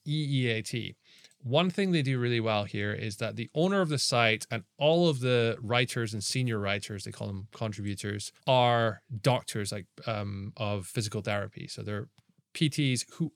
E E A T. One thing they do really well here is that the owner of the site and all of the writers and senior writers, they call them contributors, are doctors like um, of physical therapy. So they're P T s who